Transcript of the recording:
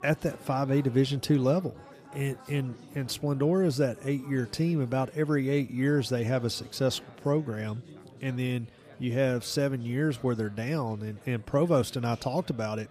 at that five A Division two level. And and and is that eight year team. About every eight years, they have a successful program, and then you have seven years where they're down. and, and Provost and I talked about